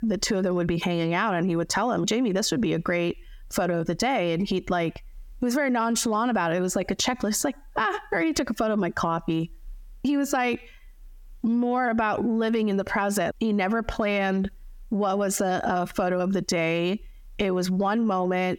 the two of them would be hanging out, and he would tell him, "Jamie, this would be a great photo of the day." And he'd like he was very nonchalant about it. It was like a checklist, it's like ah, I already took a photo of my coffee. He was like more about living in the present. He never planned. What was a, a photo of the day? It was one moment